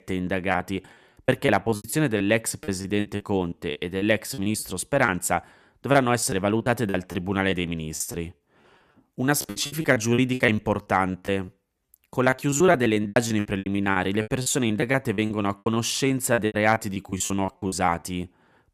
indagati, perché la posizione dell'ex presidente Conte e dell'ex ministro Speranza dovranno essere valutate dal Tribunale dei Ministri. Una specifica giuridica importante. Con la chiusura delle indagini preliminari, le persone indagate vengono a conoscenza dei reati di cui sono accusati,